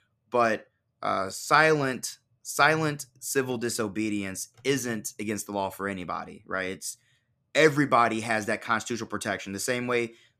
but, uh, silent, silent civil disobedience isn't against the law for anybody, right? It's everybody has that constitutional protection the same way